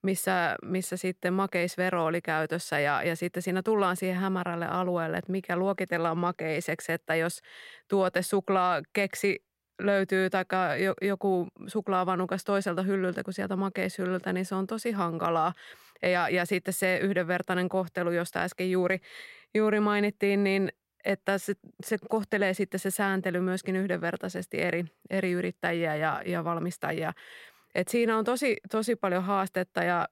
missä, missä, sitten makeisvero oli käytössä ja, ja, sitten siinä tullaan siihen hämärälle alueelle, että mikä luokitellaan makeiseksi, että jos tuote suklaa keksi löytyy tai joku suklaavanukas toiselta hyllyltä kuin sieltä makeishyllyltä, niin se on tosi hankalaa. Ja, ja, sitten se yhdenvertainen kohtelu, josta äsken juuri, juuri mainittiin, niin että se, se, kohtelee sitten se sääntely myöskin yhdenvertaisesti eri, eri yrittäjiä ja, ja valmistajia. Et siinä on tosi, tosi, paljon haastetta ja